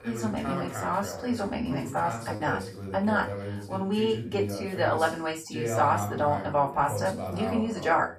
don't make me make sauce please don't make me make sauce i'm not i'm not when we get to the 11 ways to use sauce that don't involve pasta you can use a jar